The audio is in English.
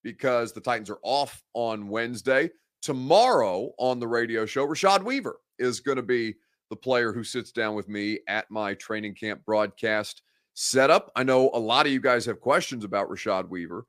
because the titans are off on wednesday tomorrow on the radio show rashad weaver is going to be the player who sits down with me at my training camp broadcast Set up. I know a lot of you guys have questions about Rashad Weaver,